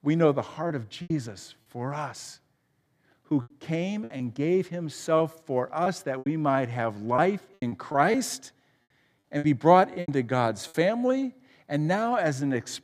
we know the heart of Jesus for us. Who came and gave himself for us that we might have life in Christ and be brought into God's family. And now, as an